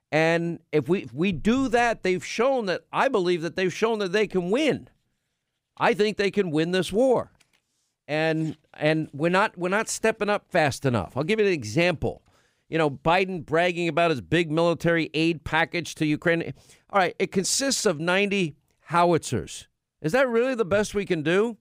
And if we if we do that, they've shown that I believe that they've shown that they can win. I think they can win this war. And and we're not we're not stepping up fast enough. I'll give you an example. You know, Biden bragging about his big military aid package to Ukraine. All right, it consists of ninety howitzers. Is that really the best we can do?